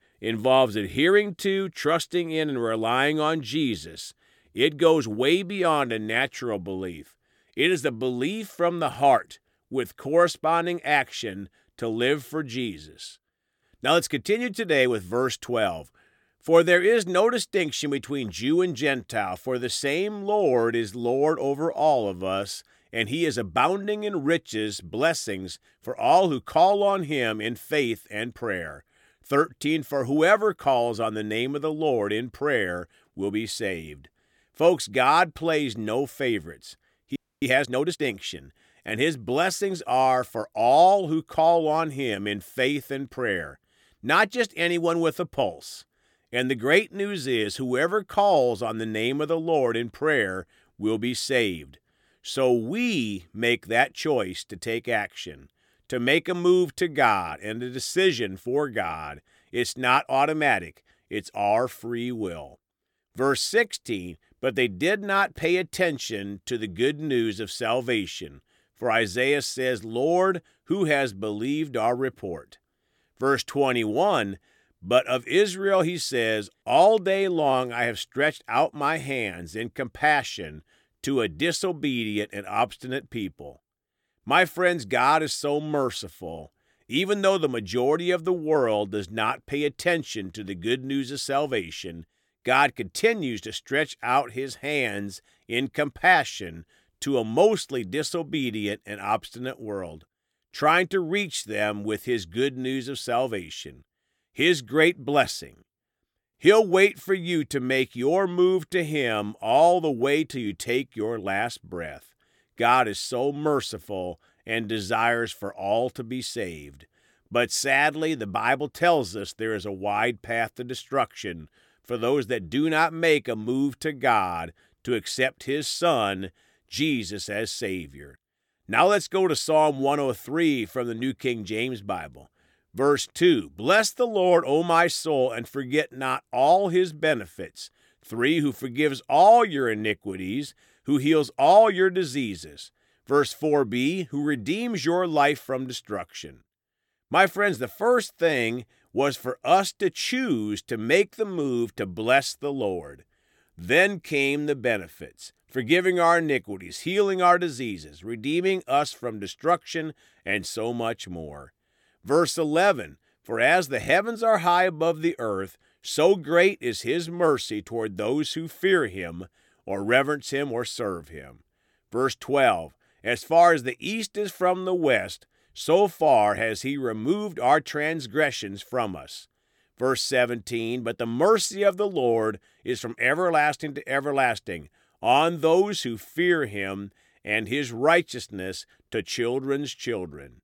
involves adhering to, trusting in, and relying on Jesus. It goes way beyond a natural belief. It is a belief from the heart with corresponding action to live for Jesus. Now let's continue today with verse 12. For there is no distinction between Jew and Gentile, for the same Lord is Lord over all of us, and he is abounding in riches, blessings for all who call on him in faith and prayer. 13. For whoever calls on the name of the Lord in prayer will be saved. Folks, God plays no favorites. He has no distinction. And His blessings are for all who call on Him in faith and prayer, not just anyone with a pulse. And the great news is whoever calls on the name of the Lord in prayer will be saved. So we make that choice to take action, to make a move to God and a decision for God. It's not automatic, it's our free will. Verse 16 But they did not pay attention to the good news of salvation, for Isaiah says, Lord, who has believed our report? Verse 21 But of Israel he says, All day long I have stretched out my hands in compassion to a disobedient and obstinate people. My friends, God is so merciful. Even though the majority of the world does not pay attention to the good news of salvation, God continues to stretch out his hands in compassion to a mostly disobedient and obstinate world, trying to reach them with his good news of salvation, his great blessing. He'll wait for you to make your move to him all the way till you take your last breath. God is so merciful and desires for all to be saved. But sadly, the Bible tells us there is a wide path to destruction. For those that do not make a move to God to accept His Son, Jesus, as Savior. Now let's go to Psalm 103 from the New King James Bible. Verse 2 Bless the Lord, O my soul, and forget not all His benefits. 3 Who forgives all your iniquities, who heals all your diseases. Verse 4b Who redeems your life from destruction. My friends, the first thing. Was for us to choose to make the move to bless the Lord. Then came the benefits forgiving our iniquities, healing our diseases, redeeming us from destruction, and so much more. Verse 11 For as the heavens are high above the earth, so great is His mercy toward those who fear Him, or reverence Him, or serve Him. Verse 12 As far as the east is from the west, so far has He removed our transgressions from us. Verse 17 But the mercy of the Lord is from everlasting to everlasting on those who fear Him, and His righteousness to children's children.